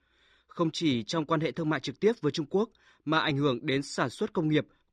Không chỉ trong quan hệ thương mại trực tiếp với Trung Quốc, mà ảnh hưởng đến sản xuất công nghiệp,